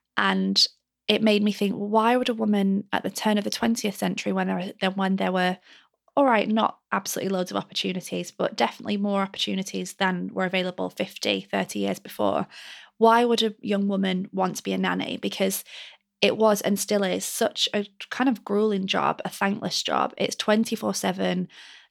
and it made me think: Why would a woman at the turn of the twentieth century, when there when there were all right not absolutely loads of opportunities but definitely more opportunities than were available 50 30 years before why would a young woman want to be a nanny because it was and still is such a kind of grueling job a thankless job it's 24 7